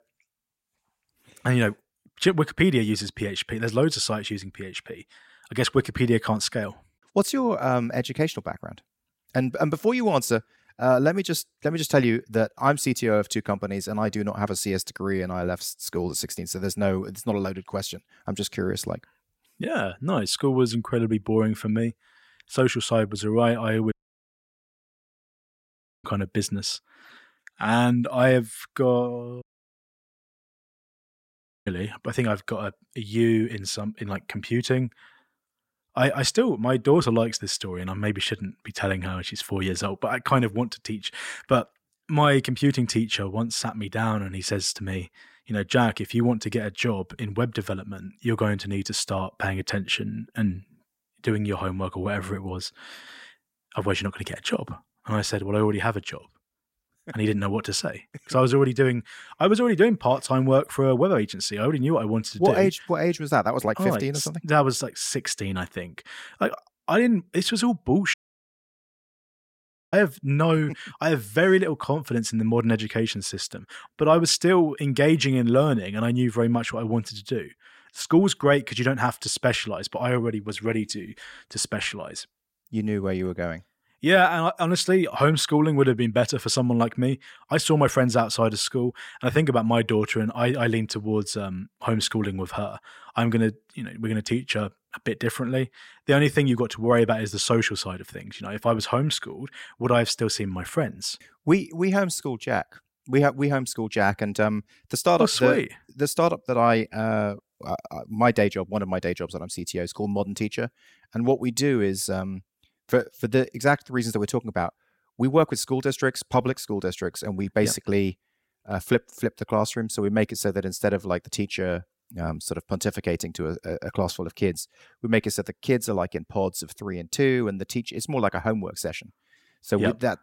And you know, Wikipedia uses PHP. There's loads of sites using PHP. I guess Wikipedia can't scale. What's your um, educational background? And and before you answer. Uh, let me just let me just tell you that I'm CTO of two companies and I do not have a CS degree and I left school at 16 so there's no it's not a loaded question. I'm just curious like Yeah, no, school was incredibly boring for me. Social side was alright. I always some kind of business. And I've got really. But I think I've got a, a U in some in like computing. I still, my daughter likes this story, and I maybe shouldn't be telling her. She's four years old, but I kind of want to teach. But my computing teacher once sat me down and he says to me, You know, Jack, if you want to get a job in web development, you're going to need to start paying attention and doing your homework or whatever it was. Otherwise, you're not going to get a job. And I said, Well, I already have a job. And he didn't know what to say because I was already doing. I was already doing part-time work for a weather agency. I already knew what I wanted to what do. What age? What age was that? That was like fifteen oh, like, or something. That was like sixteen, I think. Like, I didn't. This was all bullshit. I have no. I have very little confidence in the modern education system. But I was still engaging in learning, and I knew very much what I wanted to do. School's great because you don't have to specialize. But I already was ready to to specialize. You knew where you were going yeah and honestly homeschooling would have been better for someone like me i saw my friends outside of school and i think about my daughter and i, I lean towards um, homeschooling with her i'm going to you know we're going to teach her a bit differently the only thing you've got to worry about is the social side of things you know if i was homeschooled would i have still seen my friends we we homeschool jack we have we homeschool jack and um, the, startup oh, the, the startup that i uh, uh, my day job one of my day jobs that i'm cto is called modern teacher and what we do is um, for, for the exact reasons that we're talking about we work with school districts public school districts and we basically yep. uh, flip flip the classroom so we make it so that instead of like the teacher um, sort of pontificating to a, a class full of kids we make it so that the kids are like in pods of three and two and the teacher it's more like a homework session so yep. we, that